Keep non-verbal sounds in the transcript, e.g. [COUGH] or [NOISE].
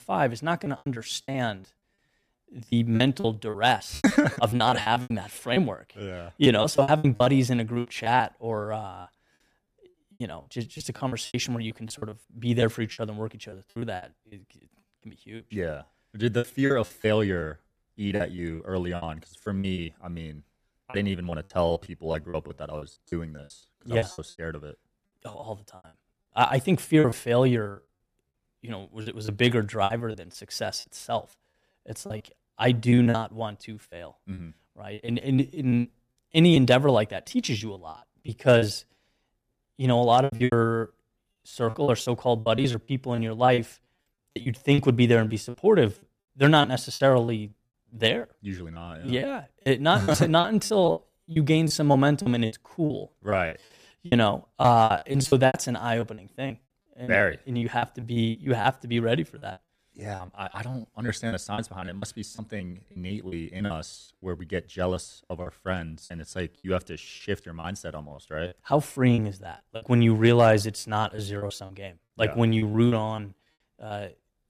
five is not going to understand. The mental duress [LAUGHS] of not having that framework, yeah. you know, so having buddies in a group chat or uh, you know just, just a conversation where you can sort of be there for each other and work each other through that it, it can be huge, yeah, did the fear of failure eat at you early on because for me, I mean, I didn't even want to tell people I grew up with that I was doing this because yeah. I was so scared of it oh, all the time I, I think fear of failure you know was it was a bigger driver than success itself it's like I do not want to fail mm-hmm. right and in and, and any endeavor like that teaches you a lot because you know a lot of your circle or so-called buddies or people in your life that you'd think would be there and be supportive they're not necessarily there usually not yeah, yeah it, not [LAUGHS] not until you gain some momentum and it's cool right you know uh, and so that's an eye-opening thing and, Very. and you have to be you have to be ready for that yeah, I, I don't understand the science behind it. It must be something innately in us where we get jealous of our friends. And it's like you have to shift your mindset almost, right? How freeing is that? Like when you realize it's not a zero sum game. Like yeah. when you root on